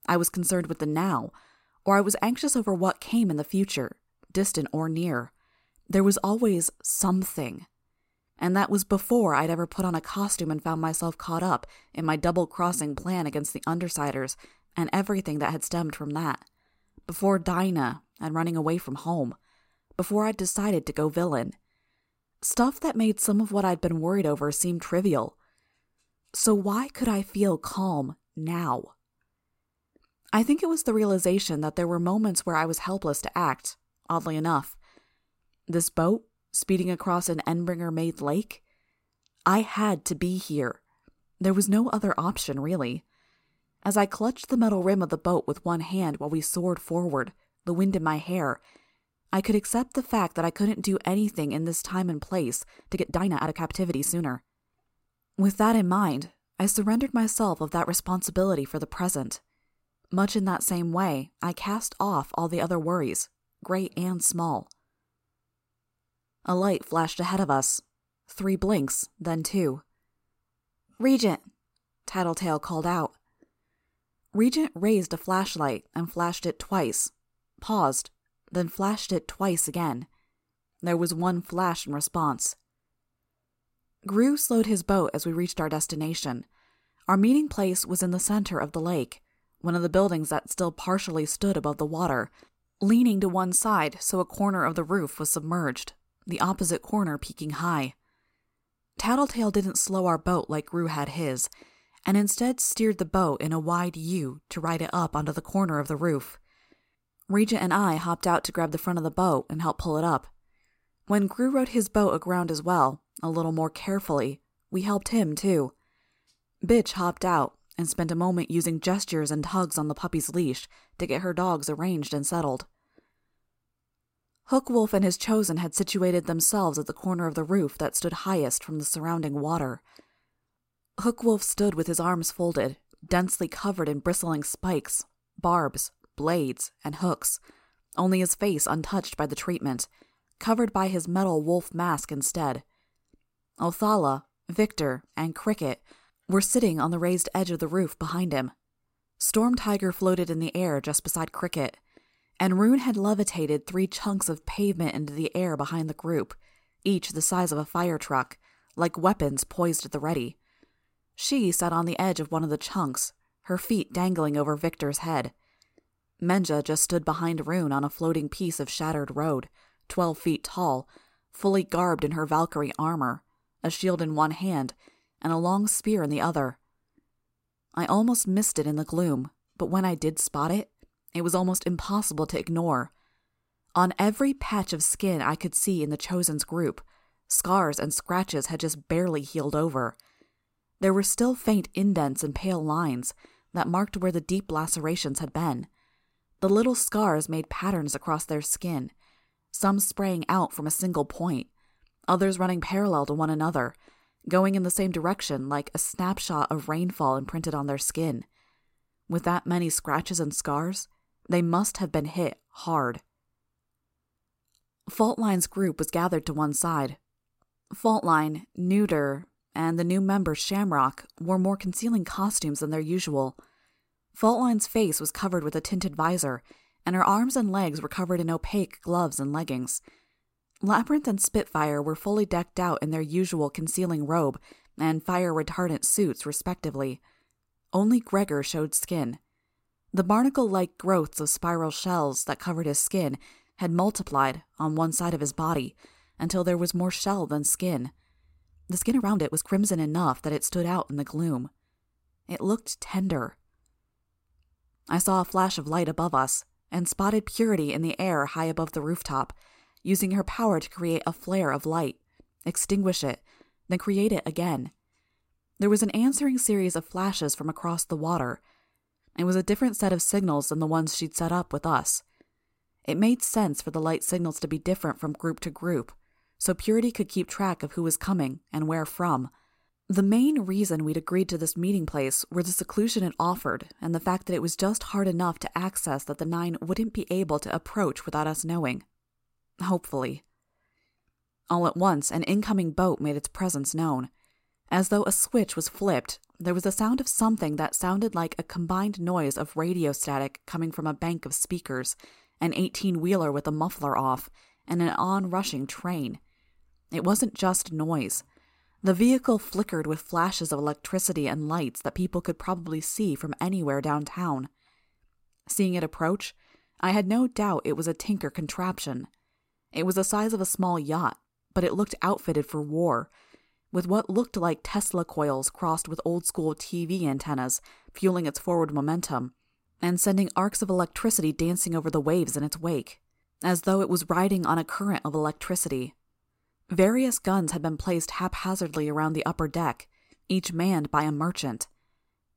I was concerned with the now, or I was anxious over what came in the future, distant or near. There was always something. And that was before I'd ever put on a costume and found myself caught up in my double crossing plan against the undersiders and everything that had stemmed from that. Before Dinah and running away from home. Before I'd decided to go villain. Stuff that made some of what I'd been worried over seem trivial. So why could I feel calm now? I think it was the realization that there were moments where I was helpless to act, oddly enough. This boat? Speeding across an Enbringer made lake, I had to be here. There was no other option, really, as I clutched the metal rim of the boat with one hand while we soared forward, the wind in my hair, I could accept the fact that I couldn't do anything in this time and place to get Dinah out of captivity sooner. With that in mind, I surrendered myself of that responsibility for the present, much in that same way, I cast off all the other worries, great and small. A light flashed ahead of us. Three blinks, then two. Regent! Tattletail called out. Regent raised a flashlight and flashed it twice, paused, then flashed it twice again. There was one flash in response. Grew slowed his boat as we reached our destination. Our meeting place was in the center of the lake, one of the buildings that still partially stood above the water, leaning to one side so a corner of the roof was submerged the opposite corner peeking high. Tattletail didn't slow our boat like Gru had his, and instead steered the boat in a wide U to ride it up onto the corner of the roof. Regent and I hopped out to grab the front of the boat and help pull it up. When Gru rode his boat aground as well, a little more carefully, we helped him too. Bitch hopped out and spent a moment using gestures and hugs on the puppy's leash to get her dogs arranged and settled. Hookwolf and his chosen had situated themselves at the corner of the roof that stood highest from the surrounding water. Hookwolf stood with his arms folded, densely covered in bristling spikes, barbs, blades, and hooks, only his face untouched by the treatment, covered by his metal wolf mask instead. Othala, Victor, and Cricket were sitting on the raised edge of the roof behind him. Storm Tiger floated in the air just beside Cricket. And Rune had levitated three chunks of pavement into the air behind the group, each the size of a fire truck, like weapons poised at the ready. She sat on the edge of one of the chunks, her feet dangling over Victor's head. Menja just stood behind Rune on a floating piece of shattered road, twelve feet tall, fully garbed in her Valkyrie armor, a shield in one hand, and a long spear in the other. I almost missed it in the gloom, but when I did spot it, it was almost impossible to ignore. On every patch of skin I could see in the Chosen's group, scars and scratches had just barely healed over. There were still faint indents and pale lines that marked where the deep lacerations had been. The little scars made patterns across their skin, some spraying out from a single point, others running parallel to one another, going in the same direction like a snapshot of rainfall imprinted on their skin. With that many scratches and scars, they must have been hit hard. Faultline's group was gathered to one side. Faultline, Neuter, and the new member Shamrock wore more concealing costumes than their usual. Faultline's face was covered with a tinted visor, and her arms and legs were covered in opaque gloves and leggings. Labyrinth and Spitfire were fully decked out in their usual concealing robe and fire retardant suits, respectively. Only Gregor showed skin. The barnacle like growths of spiral shells that covered his skin had multiplied on one side of his body until there was more shell than skin. The skin around it was crimson enough that it stood out in the gloom. It looked tender. I saw a flash of light above us and spotted Purity in the air high above the rooftop, using her power to create a flare of light, extinguish it, then create it again. There was an answering series of flashes from across the water it was a different set of signals than the ones she'd set up with us it made sense for the light signals to be different from group to group so purity could keep track of who was coming and where from the main reason we'd agreed to this meeting place were the seclusion it offered and the fact that it was just hard enough to access that the nine wouldn't be able to approach without us knowing hopefully all at once an incoming boat made its presence known as though a switch was flipped, there was a the sound of something that sounded like a combined noise of radio static coming from a bank of speakers, an 18 wheeler with a muffler off, and an on rushing train. It wasn't just noise. The vehicle flickered with flashes of electricity and lights that people could probably see from anywhere downtown. Seeing it approach, I had no doubt it was a tinker contraption. It was the size of a small yacht, but it looked outfitted for war. With what looked like Tesla coils crossed with old school TV antennas, fueling its forward momentum, and sending arcs of electricity dancing over the waves in its wake, as though it was riding on a current of electricity. Various guns had been placed haphazardly around the upper deck, each manned by a merchant.